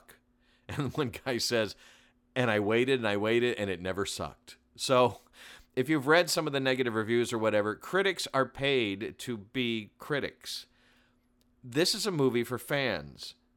And one guy says, and I waited and I waited and it never sucked. So if you've read some of the negative reviews or whatever, critics are paid to be critics. This is a movie for fans.